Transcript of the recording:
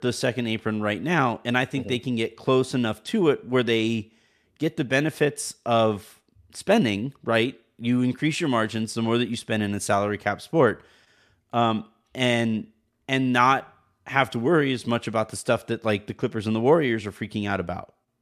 second apron right now, and I think mm-hmm. they can get close enough to it where they get the benefits of spending. Right, you increase your margins the more that you spend in a salary cap sport, um, and and not have to worry as much about the stuff that like the Clippers and the Warriors are freaking out about.